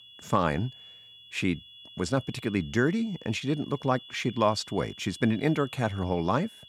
fine. She was not particularly dirty, and she didn't look like she'd lost weight. She's been an indoor cat her whole life.